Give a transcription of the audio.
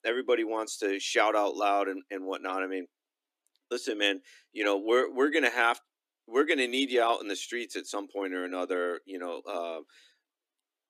everybody wants to shout out loud and, and whatnot. I mean, listen, man, you know, we're we're gonna have we're gonna need you out in the streets at some point or another, you know. Uh,